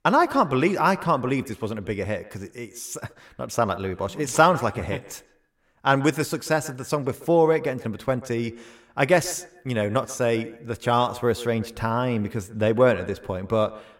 And I can't believe I can't believe this wasn't a bigger hit because it, it's not to sound like Louis Bosch, it sounds like a hit. And with the success of the song before it getting to number 20, I guess, you know, not to say the charts were a strange time because they weren't at this point, but